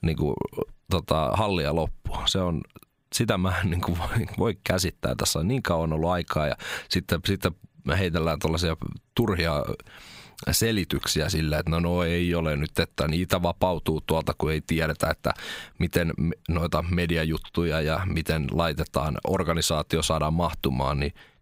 niin tota, hallia loppuun. Sitä mä en niin kuin, voi käsittää tässä, on niin kauan on ollut aikaa ja sitten, sitten me heitellään tuollaisia turhia selityksiä sillä että no, no ei ole nyt, että niitä vapautuu tuolta, kun ei tiedetä, että miten me, noita mediajuttuja ja miten laitetaan organisaatio saadaan mahtumaan, niin